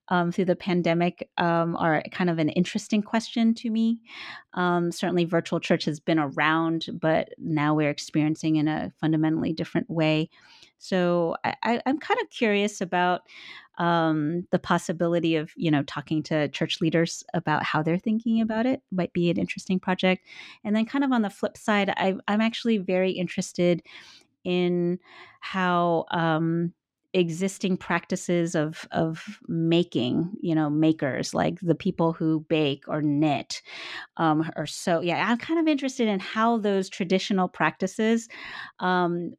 um, through the pandemic um, are kind of an interesting question to me. Um, certainly, virtual church has been around, but now we're experiencing in a fundamentally different way. So I, I, I'm kind of curious about um, the possibility of, you know, talking to church leaders about how they're thinking about it might be an interesting project. And then, kind of on the flip side, I, I'm actually very interested. In how um, existing practices of of making, you know, makers like the people who bake or knit, or um, so, yeah, I'm kind of interested in how those traditional practices um,